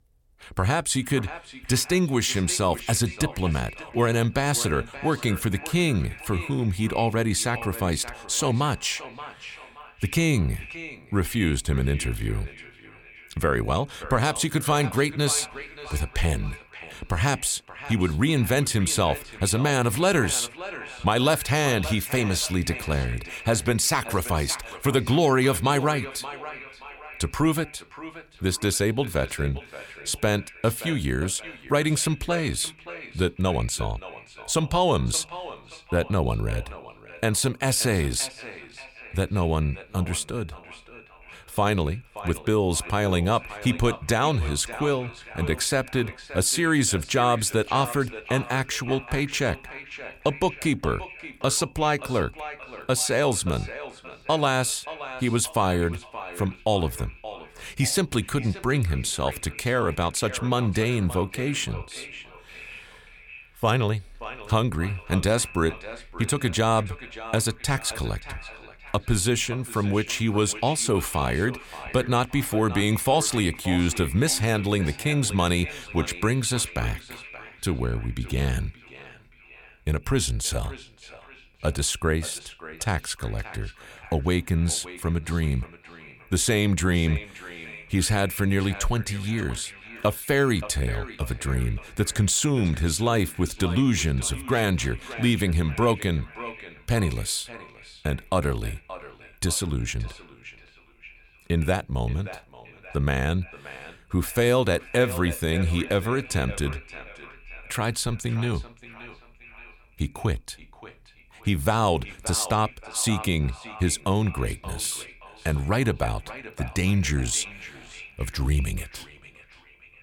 Perhaps he could distinguish himself as a diplomat or an ambassador working for the king for whom he'd already sacrificed so much. The king refused him an interview. Very well, perhaps he could find greatness with a pen. Perhaps he would reinvent himself as a man of letters. My left hand, he famously declared, has been sacrificed for the glory of my right. To prove it, this disabled veteran spent a few years writing some plays that no one saw, some poems that no one read, and some essays. That no one understood. Finally, with bills piling up, he put down his quill and accepted a series of jobs that offered an actual paycheck a bookkeeper, a supply clerk, a salesman. Alas, he was fired from all of them. He simply couldn't bring himself to care about such mundane vocations. Finally, hungry and desperate, he took a job as a tax collector. A position from which he was also fired, but not before being falsely accused of mishandling the king's money, which brings us back to where we began. In a prison cell, a disgraced tax collector awakens from a dream, the same dream he's had for nearly 20 years, a fairy tale of a dream that's consumed his life with delusions of grandeur, leaving him broken, penniless. And utterly disillusioned. In that moment, the man who failed at everything he ever attempted tried something new. He quit. He vowed to stop seeking his own greatness and write about the dangers of dreaming it.